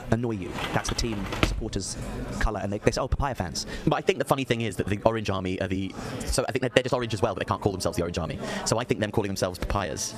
Annoy you. That's the team supporters' colour, and they they say, "Oh, papaya fans." But I think the funny thing is that the orange army, are the so I think they're they're just orange as well, but they can't call themselves the orange army. So I think them calling themselves papayas